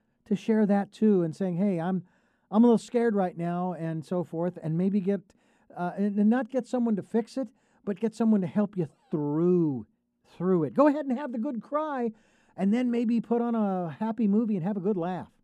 to share that too and saying hey i'm i'm a little scared right now and so forth and maybe get uh, and not get someone to fix it but get someone to help you through through it go ahead and have the good cry and then maybe put on a happy movie and have a good laugh